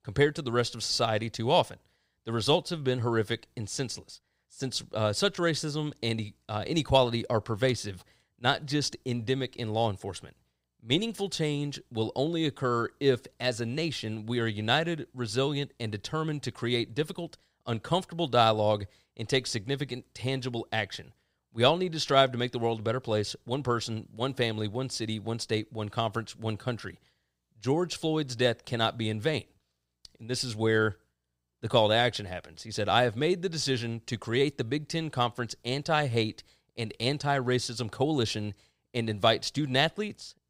compared to the rest of society too often. The results have been horrific and senseless, since uh, such racism and uh, inequality are pervasive, not just endemic in law enforcement. Meaningful change will only occur if, as a nation, we are united, resilient, and determined to create difficult, uncomfortable dialogue and take significant, tangible action. We all need to strive to make the world a better place one person, one family, one city, one state, one conference, one country. George Floyd's death cannot be in vain. And this is where the call to action happens. He said, I have made the decision to create the Big Ten Conference Anti Hate and Anti Racism Coalition and invite student athletes.